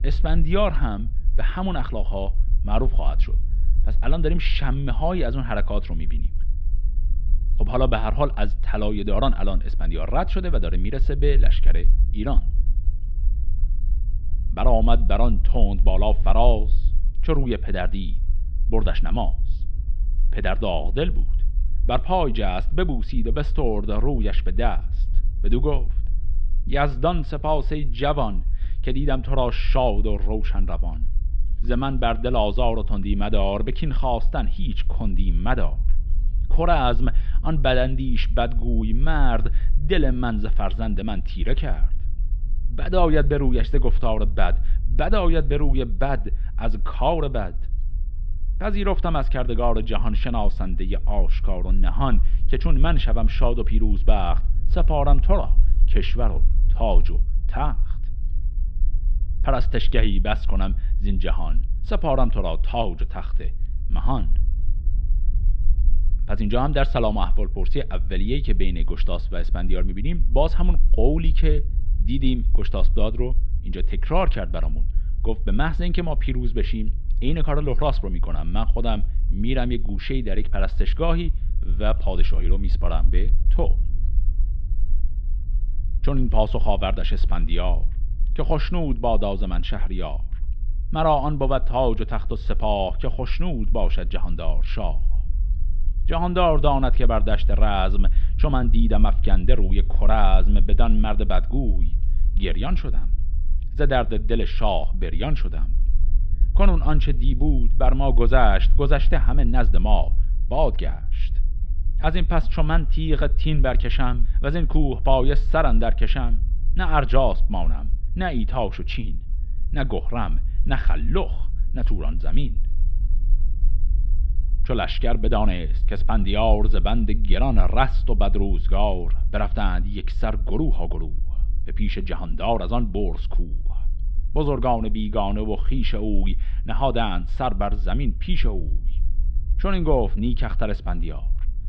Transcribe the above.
اسپندیار هم به همون اخلاقها معروف خواهد شد پس الان داریم شمه هایی از اون حرکات رو میبینیم خب حالا به هر حال از تلای داران الان اسپندیار رد شده و داره میرسه به لشکر ایران بر آمد بران توند بالا فراز چه روی پدر دید بردش نماز پدر داغ دل بود بر پای جست ببوسید و بسترد رویش به دست به دو گفت یزدان سپاس جوان که دیدم تو را شاد و روشن روان زمن بر دل آزار و تندی مدار به خواستن هیچ کندی مدار کرزم آن بدندیش بدگوی مرد دل من فرزند من تیره کرد بد آید به رویش گفتار بد بد آید به روی بد از کار بد پذیرفتم از کردگار جهان شناسنده آشکار و نهان که چون من شوم شاد و پیروز بخت سپارم تو را کشور و تاج و تخت پرستشگاهی بس کنم زین جهان سپارم تو را تاج و تخت مهان از اینجا هم در سلام و احوال پرسی اولیه که بین گشتاس و اسپندیار میبینیم باز همون قولی که دیدیم گشتاس داد رو اینجا تکرار کرد برامون گفت به محض اینکه ما پیروز بشیم عین کار لوهراس رو میکنم من خودم میرم یه گوشه در یک پرستشگاهی و پادشاهی رو میسپارم به تو چون این پاس و خاوردش اسپندیار که خوشنود با من شهریار مرا آن بود تاج و تخت و سپاه که خشنود باشد جهاندار شاه جهاندار داند که بر دشت رزم چون من دیدم افکنده روی کرزم بدان مرد بدگوی گریان شدم ز درد دل شاه بریان شدم کنون آنچه دی بود بر ما گذشت گذشته همه نزد ما باد گشت از این پس چون من تیغ تین برکشم و از این کوه پای سرم درکشم نه ارجاسب مانم نه ایتاش و چین نه گهرم نه خلخ نه توران زمین چو لشکر بدانست که سپندیار ز بند گران رست و بدروزگار برفتند یک سر گروه ها گروه به پیش جهاندار از آن برز کوه بزرگان بیگانه و خیش اوی نهادند سر بر زمین پیش اوی چون این گفت نیکختر اسپندیار